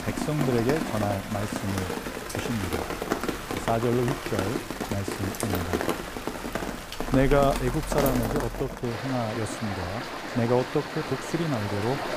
백성들에게 전할 말씀을 주십니다 4절로 6절 말씀입니다 내가 애국 사람에게 어떻게 행하였음과 내가 어떻게 독수리 날개로